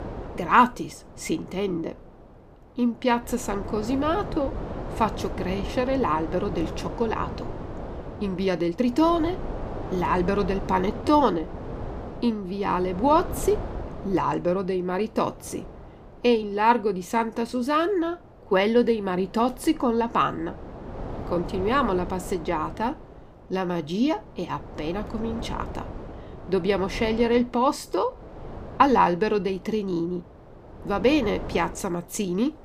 Gratis si intende! In piazza San Cosimato faccio crescere l'albero del cioccolato. In via del Tritone l'albero del panettone. In viale Buozzi l'albero dei Maritozzi e in largo di Santa Susanna quello dei Maritozzi con la panna. Continuiamo la passeggiata. La magia è appena cominciata. Dobbiamo scegliere il posto? All'albero dei Trinini. Va bene, piazza Mazzini.